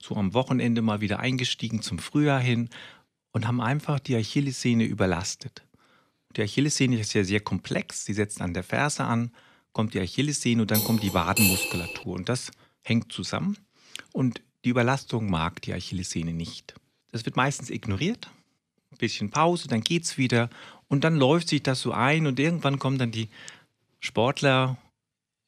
so am Wochenende mal wieder eingestiegen zum Frühjahr hin und haben einfach die Achillessehne überlastet. Die Achillessehne ist ja sehr, sehr komplex. Sie setzt an der Ferse an, kommt die Achillessehne und dann kommt die Wadenmuskulatur. Und das hängt zusammen. Und die Überlastung mag die Achillessehne nicht. Das wird meistens ignoriert. Ein bisschen Pause, dann geht es wieder. Und dann läuft sich das so ein. Und irgendwann kommen dann die Sportler,